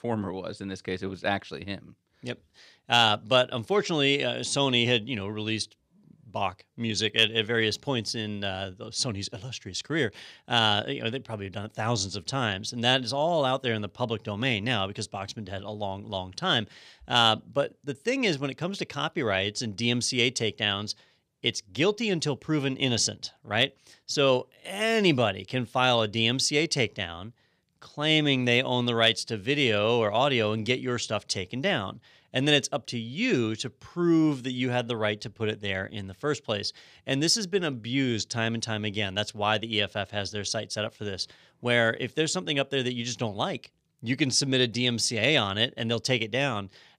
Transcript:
was in this case it was actually him yep uh, but unfortunately uh, sony had you know released Bach music at, at various points in uh, the Sony's illustrious career. Uh, you know, they probably have done it thousands of times. And that is all out there in the public domain now because Bach's been dead a long, long time. Uh, but the thing is, when it comes to copyrights and DMCA takedowns, it's guilty until proven innocent, right? So anybody can file a DMCA takedown claiming they own the rights to video or audio and get your stuff taken down. And then it's up to you to prove that you had the right to put it there in the first place. And this has been abused time and time again. That's why the EFF has their site set up for this, where if there's something up there that you just don't like, you can submit a DMCA on it and they'll take it down.